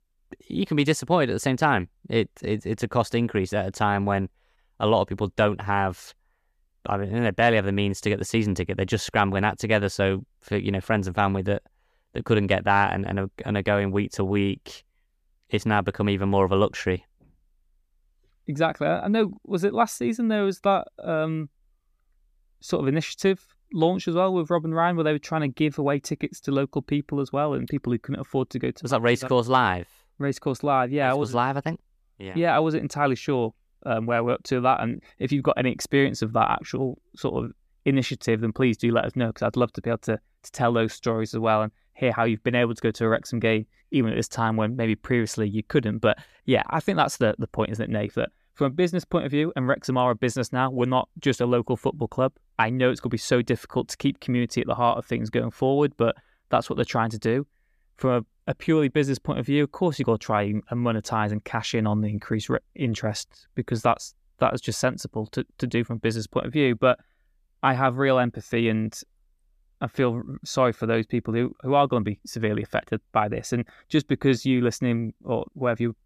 you can be disappointed at the same time. It, it, It's a cost increase at a time when a lot of people don't have, I mean, they barely have the means to get the season ticket, they're just scrambling out together. So for, you know, friends and family that, that couldn't get that and, and are going week to week, it's now become even more of a luxury exactly i know was it last season there was that um sort of initiative launch as well with robin ryan where they were trying to give away tickets to local people as well and people who couldn't afford to go to Was that race that... live race live yeah it was live i think yeah yeah i wasn't entirely sure um where we're up to that and if you've got any experience of that actual sort of initiative then please do let us know because i'd love to be able to, to tell those stories as well and how you've been able to go to a Rexham game even at this time when maybe previously you couldn't. But yeah, I think that's the, the point, isn't it, Nate? That from a business point of view, and Wrexham are a business now, we're not just a local football club. I know it's gonna be so difficult to keep community at the heart of things going forward, but that's what they're trying to do. From a, a purely business point of view, of course you've got to try and monetize and cash in on the increased interest because that's that is just sensible to to do from a business point of view. But I have real empathy and I feel sorry for those people who, who are going to be severely affected by this. And just because you listening or wherever you